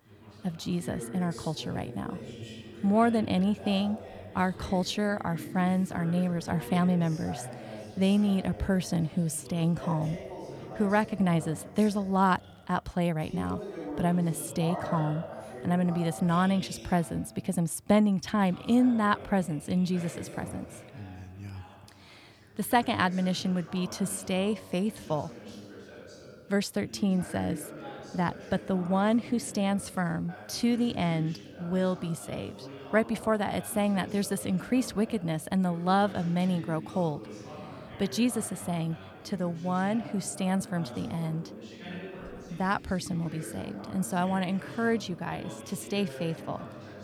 of Jesus in our culture right now. More than anything, our culture, our friends, our neighbors, our family members, they need a person who is staying calm. Who recognizes there's a lot at play right now, but I'm gonna stay calm and I'm gonna be this non anxious presence because I'm spending time in that presence, in Jesus' presence. Amen, yeah. The second admonition would be to stay faithful. Verse 13 says that, but the one who stands firm to the end will be saved. Right before that, it's saying that there's this increased wickedness and the love of many grow cold. But Jesus is saying to the one who stands firm to the end, that person will be saved. And so I want to encourage you guys to stay faithful.